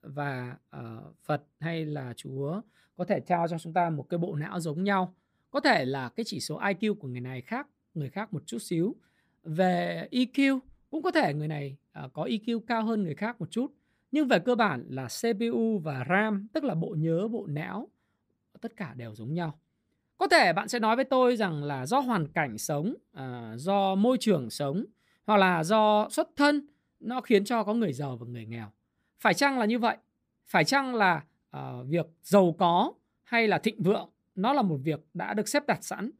và phật hay là chúa có thể trao cho chúng ta một cái bộ não giống nhau có thể là cái chỉ số IQ của người này khác Người khác một chút xíu Về EQ Cũng có thể người này có EQ cao hơn người khác một chút Nhưng về cơ bản là CPU và RAM Tức là bộ nhớ, bộ não Tất cả đều giống nhau Có thể bạn sẽ nói với tôi rằng là Do hoàn cảnh sống Do môi trường sống Hoặc là do xuất thân Nó khiến cho có người giàu và người nghèo Phải chăng là như vậy Phải chăng là việc giàu có Hay là thịnh vượng nó là một việc đã được xếp đặt sẵn.